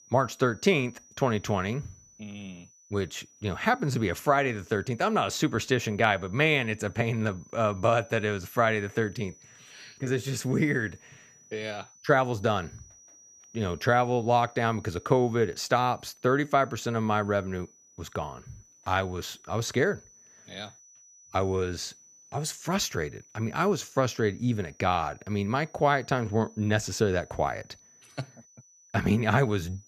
March 13th, 2020. Mm. Which you know happens to be a Friday the thirteenth. I'm not a superstition guy, but man, it's a pain in the uh, butt that it was Friday the thirteenth because it's just weird. Yeah, travel's done. You know, travel lockdown because of COVID. It stops. Thirty five percent of my revenue was gone. I was I was scared. Yeah, I was I was frustrated. I mean, I was frustrated even at God. I mean, my quiet times weren't necessarily that quiet. I mean, I was.